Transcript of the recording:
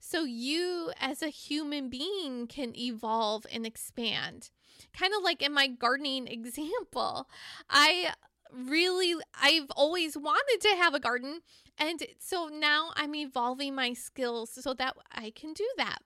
so you as a human being can evolve and expand. Kind of like in my gardening example, I really, I've always wanted to have a garden. And so now I'm evolving my skills so that I can do that.